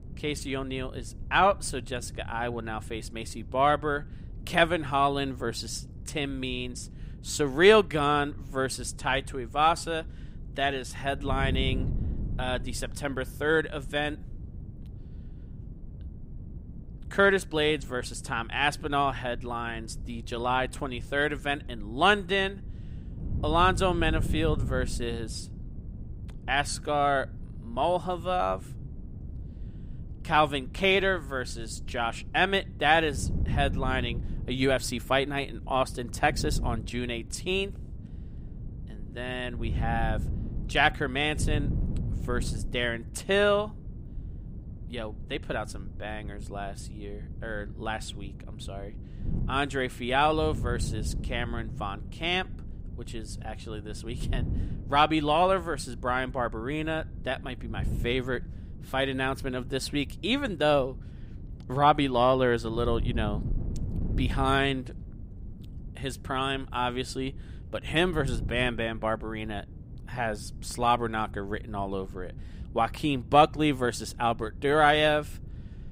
Casey O'Neill is out, so Jessica I will now face Macy Barber. Kevin Holland versus Tim Means. Surreal Gun versus Tai Tuivasa. That is headlining uh, the September 3rd event. Curtis Blades versus Tom Aspinall headlines the July 23rd event in London. Alonzo Menafield versus Askar Molhavov. Calvin Cater versus Josh Emmett. That is headlining a UFC Fight Night in Austin, Texas, on June 18th. And then we have Jacker Manson versus Darren Till yo they put out some bangers last year or last week i'm sorry andre fiallo versus cameron von kamp which is actually this weekend robbie lawler versus brian barberina that might be my favorite fight announcement of this week even though robbie lawler is a little you know behind his prime obviously but him versus bam bam barberina has slobber knocker written all over it joaquin buckley versus albert Durayev,